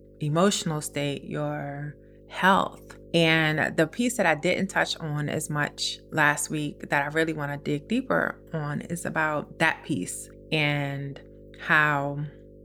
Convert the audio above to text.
emotional state, your health. And the piece that I didn't touch on as much last week that I really want to dig deeper on is about that piece and how